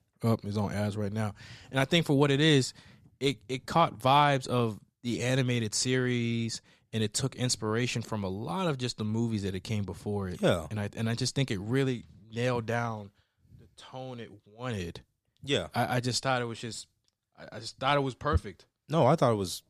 Up mm-hmm. oh, is on ads right now. And I think for what it is it, it caught vibes of the animated series and it took inspiration from a lot of just the movies that it came before it. Yeah. And I, and I just think it really nailed down the tone it wanted. Yeah. I, I just thought it was just, I just thought it was perfect. No, I thought it was